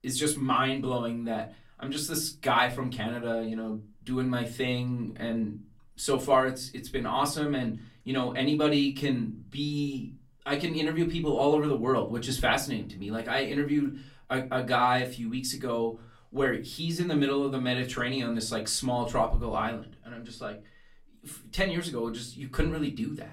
is just mind blowing that i'm just this guy from canada you know doing my thing and so far it's it's been awesome and you know anybody can be i can interview people all over the world which is fascinating to me like i interviewed a, a guy a few weeks ago where he's in the middle of the mediterranean on this like small tropical island and i'm just like F- 10 years ago it just you couldn't really do